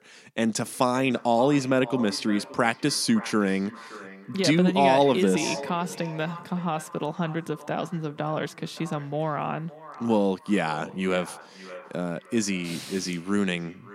and to find all these medical mysteries practice suturing yeah, do but then you all got of izzy this costing the hospital hundreds of thousands of dollars because she's a moron well yeah you have uh, izzy izzy ruining